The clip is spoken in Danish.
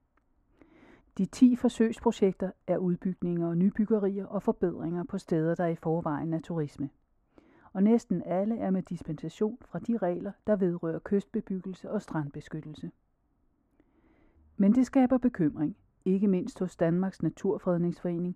De 10 forsøgsprojekter er udbygninger og nybyggerier og forbedringer på steder, der er i forvejen er turisme. Og næsten alle er med dispensation fra de regler, der vedrører kystbebyggelse og strandbeskyttelse. Men det skaber bekymring, ikke mindst hos Danmarks naturfredningsforening,